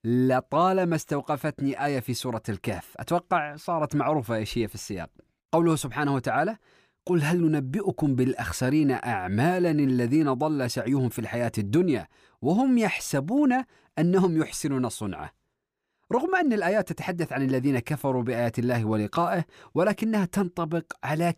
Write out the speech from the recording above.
لطالما استوقفتني آية في سورة الكهف أتوقع صارت معروفة إيش هي في السياق قوله سبحانه وتعالى قل هل ننبئكم بالأخسرين أعمالا الذين ضل سعيهم في الحياة الدنيا وهم يحسبون أنهم يحسنون صنعه رغم ان الايات تتحدث عن الذين كفروا بايات الله ولقائه، ولكنها تنطبق على